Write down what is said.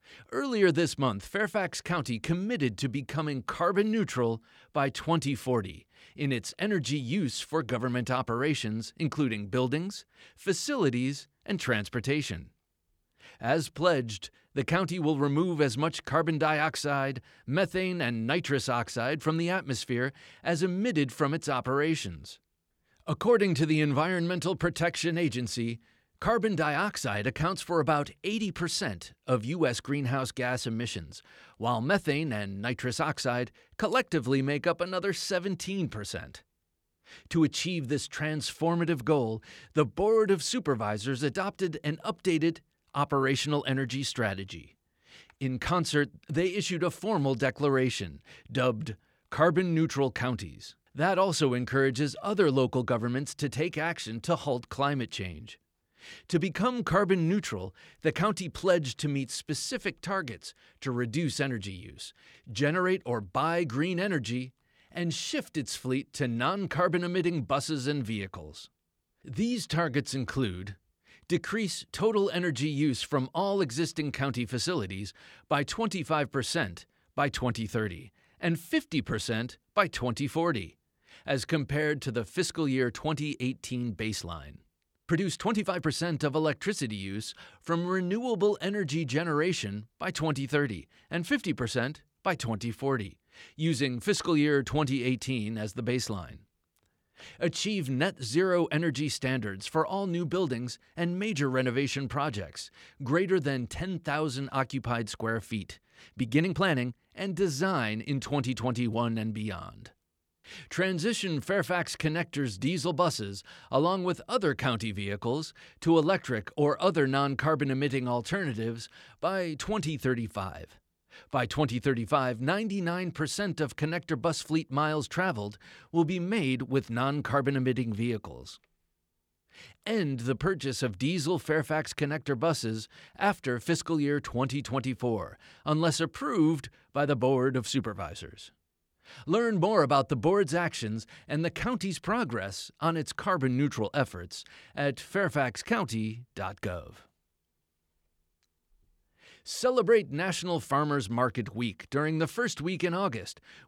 Earlier this month, Fairfax County committed to becoming carbon neutral by 2040 in its energy use for government operations, including buildings, facilities, and transportation. As pledged, the county will remove as much carbon dioxide, methane, and nitrous oxide from the atmosphere as emitted from its operations. According to the Environmental Protection Agency, Carbon dioxide accounts for about 80% of U.S. greenhouse gas emissions, while methane and nitrous oxide collectively make up another 17%. To achieve this transformative goal, the Board of Supervisors adopted an updated operational energy strategy. In concert, they issued a formal declaration, dubbed Carbon Neutral Counties, that also encourages other local governments to take action to halt climate change. To become carbon neutral, the county pledged to meet specific targets to reduce energy use, generate or buy green energy, and shift its fleet to non-carbon emitting buses and vehicles. These targets include decrease total energy use from all existing county facilities by 25% by 2030 and 50% by 2040, as compared to the fiscal year 2018 baseline. Produce 25% of electricity use from renewable energy generation by 2030 and 50% by 2040, using fiscal year 2018 as the baseline. Achieve net zero energy standards for all new buildings and major renovation projects greater than 10,000 occupied square feet, beginning planning and design in 2021 and beyond. Transition Fairfax Connector's diesel buses along with other county vehicles to electric or other non carbon emitting alternatives by 2035. By 2035, 99% of connector bus fleet miles traveled will be made with non carbon emitting vehicles. End the purchase of diesel Fairfax Connector buses after fiscal year 2024 unless approved by the Board of Supervisors. Learn more about the Board's actions and the county's progress on its carbon neutral efforts at fairfaxcounty.gov. Celebrate National Farmers' Market Week during the first week in August